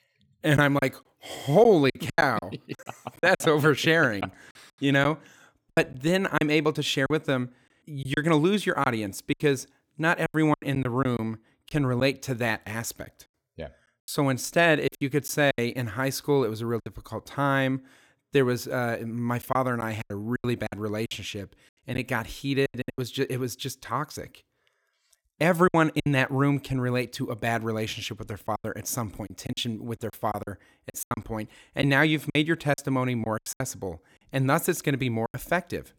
and i'm like holy cow that's oversharing you know but then i'm able to share with them you're gonna lose your audience because not everyone in the room can relate to that aspect yeah so instead if you could say in high school it was a real difficult time there was uh, my father and i had a really bad relationship and it got heated and it was just it was just toxic everyone in that room can relate to a bad relationship with their father at some point tension with their father at some point and now you've made your testimony more accessible and thus it's going to be more effective